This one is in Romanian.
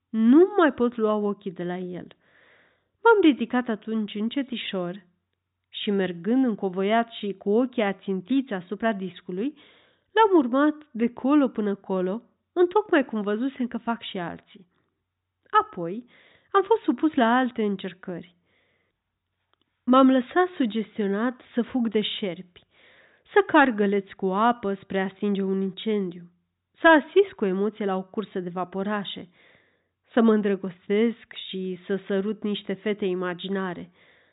nu mai pot lua ochii de la el. M-am ridicat atunci încetişor și, mergând încovoiat și cu ochii ațintiți asupra discului, L-am urmat de colo până colo, în tocmai cum văzusem că fac și alții. Apoi am fost supus la alte încercări. M-am lăsat sugestionat să fug de șerpi, să cargăleți cu apă spre a stinge un incendiu, să asist cu emoție la o cursă de vaporașe, să mă îndrăgostesc și să sărut niște fete imaginare,